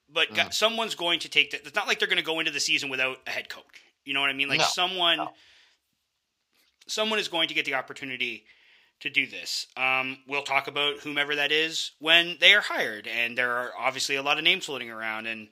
But someone's going to take that. It's not like they're going to go into the season without a head coach. You know what I mean? Like no, someone, no. someone is going to get the opportunity to do this. Um, we'll talk about whomever that is when they are hired, and there are obviously a lot of names floating around. And